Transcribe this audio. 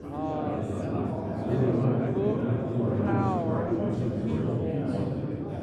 um, it is a book of power for people